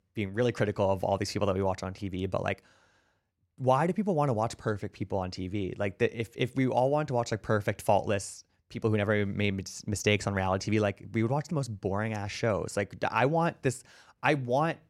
being really critical of all these people that we watch on TV. But like, why do people want to watch perfect people on TV? Like, the, if if we all want to watch like perfect, faultless people who never made mistakes on reality TV, like we would watch the most boring ass shows. Like, I want this. I want